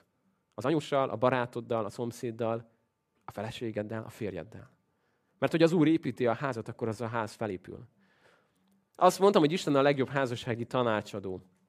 Az anyussal, a barátoddal, a szomszéddal, a feleségeddel, a férjeddel. Mert hogy az Úr építi a házat, akkor az a ház felépül. Azt mondtam, hogy Isten a legjobb házassági tanácsadó.